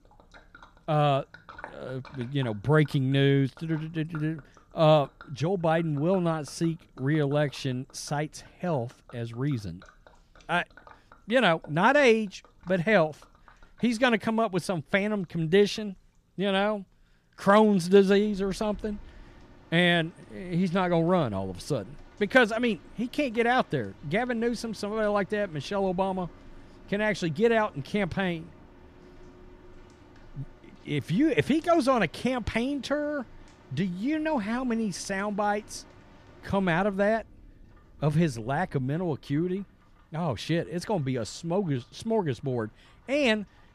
uh, uh you know, breaking news. Uh, Joe Biden will not seek re-election. Cites health as reason. I, you know, not age, but health. He's going to come up with some phantom condition, you know, Crohn's disease or something, and he's not going to run all of a sudden. Because I mean, he can't get out there. Gavin Newsom, somebody like that, Michelle Obama, can actually get out and campaign. If you, if he goes on a campaign tour. Do you know how many sound bites come out of that, of his lack of mental acuity? Oh, shit. It's going to be a smorgasbord. And